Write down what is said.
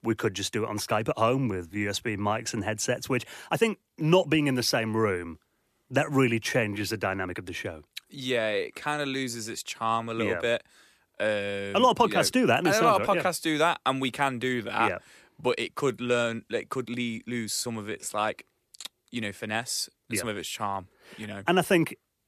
we could just do it on Skype at home with USB mics and headsets. Which I think, not being in the same room, that really changes the dynamic of the show. Yeah, it kind of loses its charm a little yeah. bit. Um, a lot of podcasts you know, do that. And a lot of joke, podcasts yeah. do that, and we can do that. Yeah. But it could learn. It could lose some of its like, you know, finesse and yeah. some of its charm. You know, and I think.